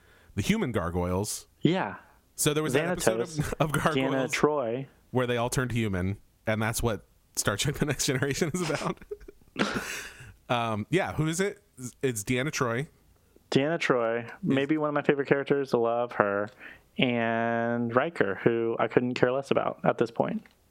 The human gargoyles yeah so there was an episode of, of gargoyles deanna troy where they all turned human and that's what star trek the next generation is about um yeah who is it it's deanna troy deanna troy is... maybe one of my favorite characters love her and Riker, who i couldn't care less about at this point